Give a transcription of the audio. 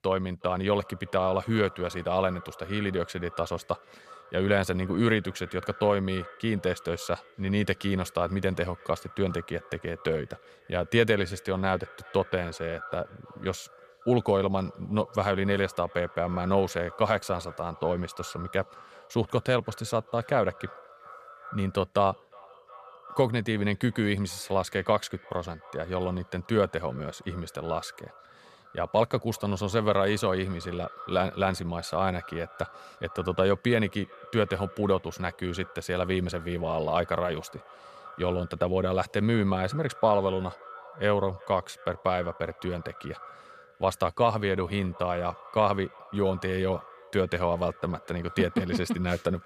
niin jollekin pitää olla hyötyä siitä alennetusta hiilidioksiditasosta. Ja yleensä niin kuin yritykset, jotka toimii kiinteistöissä, niin niitä kiinnostaa, että miten tehokkaasti työntekijät tekee töitä. Ja tieteellisesti on näytetty toteen se, että jos ulkoilman no, vähän yli 400 ppm nousee 800 toimistossa, mikä suhtko helposti saattaa käydäkin, niin tota kognitiivinen kyky ihmisissä laskee 20 prosenttia, jolloin niiden työteho myös ihmisten laskee. Ja palkkakustannus on sen verran iso ihmisillä länsimaissa ainakin, että, että tota jo pienikin työtehon pudotus näkyy sitten siellä viimeisen viivaalla aika rajusti, jolloin tätä voidaan lähteä myymään esimerkiksi palveluna euro 2 per päivä per työntekijä. Vastaa kahviedun hintaa ja kahvijuonti ei ole työtehoa välttämättä niin kuin tieteellisesti näyttänyt